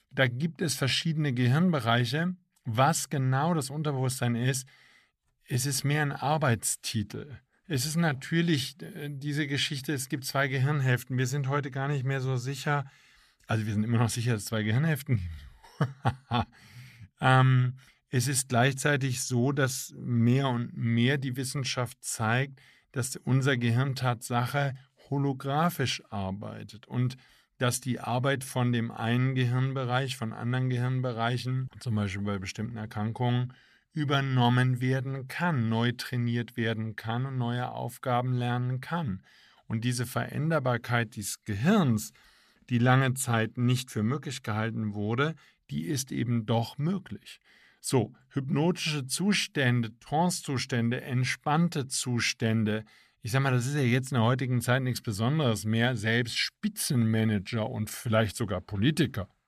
Da gibt es verschiedene Gehirnbereiche. Was genau das Unterbewusstsein ist, es ist mehr ein Arbeitstitel. Es ist natürlich diese Geschichte: es gibt zwei Gehirnhälften. Wir sind heute gar nicht mehr so sicher, also wir sind immer noch sicher, dass zwei Gehirnhälften. ähm, es ist gleichzeitig so, dass mehr und mehr die Wissenschaft zeigt, dass unser Gehirn Tatsache holographisch arbeitet. Und dass die Arbeit von dem einen Gehirnbereich, von anderen Gehirnbereichen, zum Beispiel bei bestimmten Erkrankungen, übernommen werden kann, neu trainiert werden kann und neue Aufgaben lernen kann. Und diese Veränderbarkeit des Gehirns, die lange Zeit nicht für möglich gehalten wurde, die ist eben doch möglich. So, hypnotische Zustände, Trancezustände, entspannte Zustände, ich sage mal, das ist ja jetzt in der heutigen Zeit nichts Besonderes mehr. Selbst Spitzenmanager und vielleicht sogar Politiker,